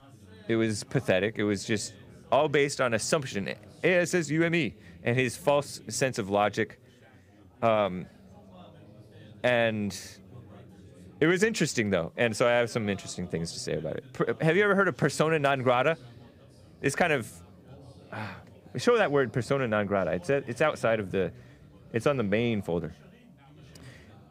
It was pathetic. It was just all based on assumption. A-S-S-U-M-E. And his false sense of logic. Um, and it was interesting, though. And so I have some interesting things to say about it. Per- have you ever heard of persona non grata? It's kind of... Uh, show that word, persona non grata. It's, a, it's outside of the it's on the main folder.